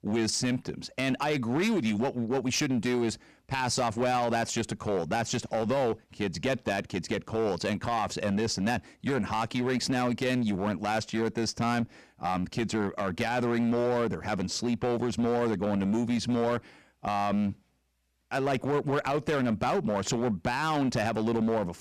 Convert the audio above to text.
with symptoms. And I agree with you. What, what we shouldn't do is pass off, well, that's just a cold. That's just, although kids get that, kids get colds and coughs and this and that. You're in hockey rinks now again. You weren't last year at this time. Um, kids are, are gathering more, they're having sleepovers more, they're going to movies more. Um, I like we're we're out there and about more, so we're bound to have a little more of a